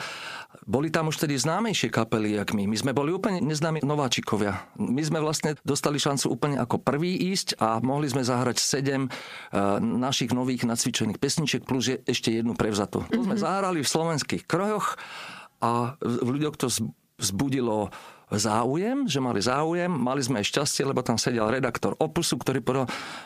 Boli tam už tedy známejšie kapely, jak my. My sme boli úplne neznámi nováčikovia. My sme vlastne dostali šancu úplne ako prvý ísť a mohli sme zahrať sedem našich nových nacvičených pesniček plus ešte jednu prevzatú. Mm-hmm. To sme zahrali v slovenských krojoch a v ľuďoch to zbudilo záujem, že mali záujem. Mali sme aj šťastie, lebo tam sedel redaktor Opusu, ktorý povedal,